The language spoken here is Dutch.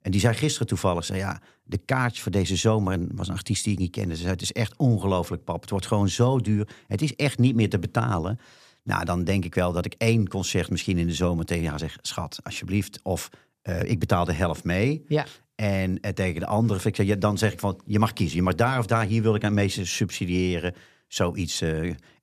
en die zei gisteren toevallig, zei ja, de kaartje voor deze zomer en was een artiest die ik niet kende. zei, Het is echt ongelooflijk pap. Het wordt gewoon zo duur. Het is echt niet meer te betalen. Nou, dan denk ik wel dat ik één concert misschien in de zomer tegen haar zeg: schat, alsjeblieft. Of uh, ik betaal de helft mee. Yes. En, en tegen de andere. Ik, dan zeg ik van, je mag kiezen. Je mag daar of daar. Hier wil ik het meeste subsidiëren. Zoiets. Uh.